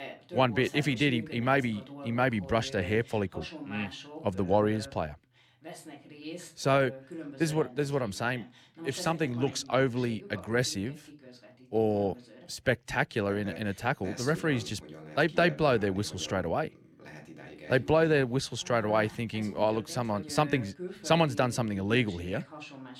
one bit, if he did he, he maybe he maybe brushed a hair follicle mm. of the Warriors player. So this is what this is what I'm saying. If something looks overly aggressive or spectacular in a, in a tackle, the referees just they, they blow their whistle straight away. They blow their whistle straight away, thinking, "Oh, look, someone someone's done something illegal here,